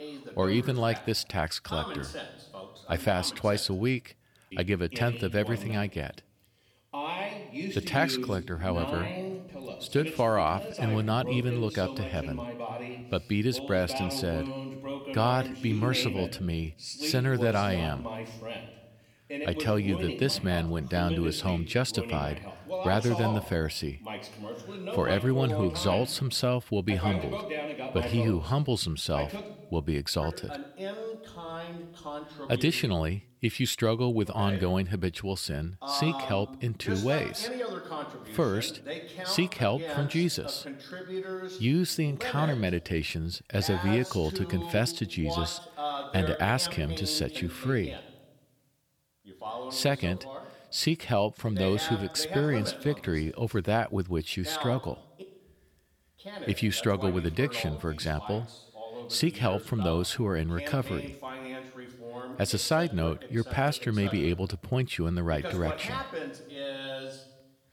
or even like this tax collector. I fast twice a week, I give a tenth of everything I get. The tax collector, however, stood far off and would not even look up to heaven, but beat his breast and said, God, be merciful to me, sinner that I am. I tell you that this man went down to his home justified rather than the Pharisee. For everyone who exalts himself will be humbled, but he who humbles himself will be exalted. Additionally, if you struggle with ongoing habitual sin, seek help in two ways. First, seek help from Jesus, use the encounter meditations as a vehicle to confess to Jesus and to ask him to set you free. Second, Seek help from those who've experienced victory over that with which you struggle. If you struggle with addiction, for example, seek help from those who are in recovery. As a side note, your pastor may be able to point you in the right direction.